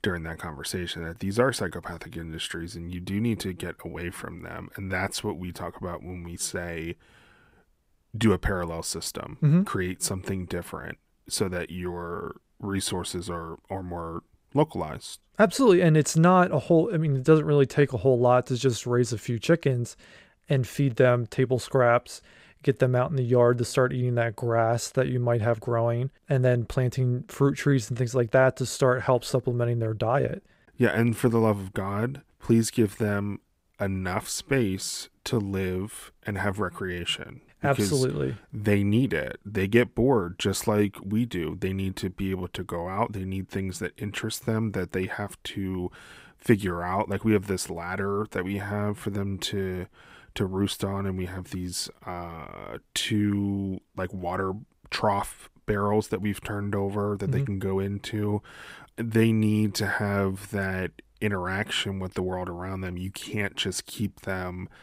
during that conversation, that these are psychopathic industries and you do need to get away from them. And that's what we talk about when we say, do a parallel system, mm-hmm. create something different so that your resources are, are more localized. Absolutely. And it's not a whole, I mean, it doesn't really take a whole lot to just raise a few chickens and feed them table scraps, get them out in the yard to start eating that grass that you might have growing, and then planting fruit trees and things like that to start help supplementing their diet. Yeah. And for the love of God, please give them enough space to live and have recreation. Because Absolutely. They need it. They get bored just like we do. They need to be able to go out. They need things that interest them that they have to figure out. Like we have this ladder that we have for them to to roost on and we have these uh two like water trough barrels that we've turned over that mm-hmm. they can go into. They need to have that interaction with the world around them. You can't just keep them